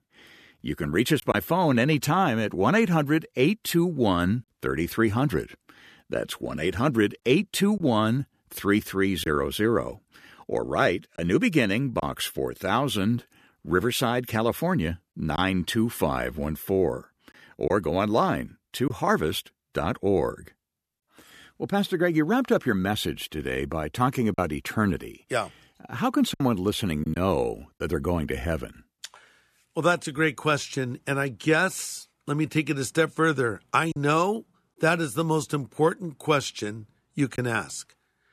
You can reach us by phone anytime at 1 800 821 3300. That's 1 800 821 3300. Or write a new beginning, box 4000, Riverside, California, 92514. Or go online to harvest.org. Well, Pastor Greg, you wrapped up your message today by talking about eternity. Yeah. How can someone listening know that they're going to heaven? Well, that's a great question. And I guess, let me take it a step further. I know that is the most important question you can ask.